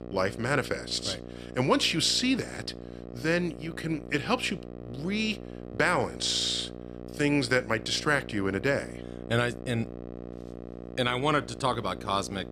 life manifests. Right. And once you see that, then you can it helps you rebalance things that might distract you in a day. And I and and I wanted to talk about cosmic